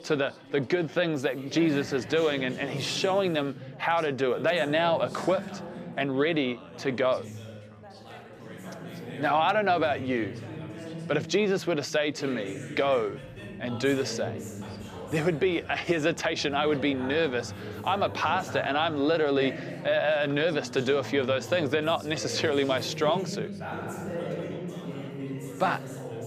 to the, the good things that Jesus is doing and, and he's showing them how to do it. They are now equipped and ready to go. Now I don't know about you but if Jesus were to say to me go and do the same there would be a hesitation I would be nervous I'm a pastor and I'm literally uh, nervous to do a few of those things they're not necessarily my strong suit but